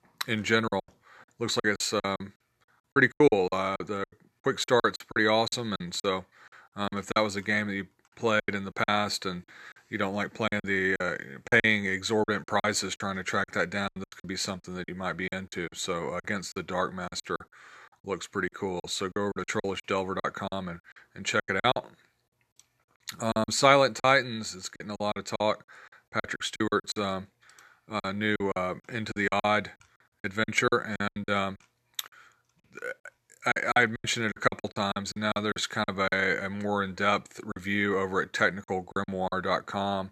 in general, looks like it's um, pretty cool. Uh, the quick start's pretty awesome, and so um if that was a game that you played in the past and you don't like playing the uh, paying exorbitant prices trying to track that down this could be something that you might be into so uh, against the dark master looks pretty cool so go over to trollishdelver.com and and check it out um silent titans it's getting a lot of talk patrick stewart's um uh, uh new uh into the odd adventure and um I mentioned it a couple times, and now there's kind of a, a more in depth review over at technicalgrimoire.com.